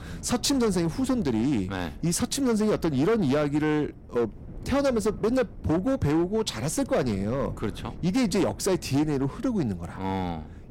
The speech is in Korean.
서침 선생의 후손들이 네. 이 서침 선생이 어떤 이런 이야기를 어, 태어나면서 맨날 보고 배우고 자랐을 거 아니에요. 그렇죠. 이게 이제 역사의 DNA로 흐르고 있는 거라. 어.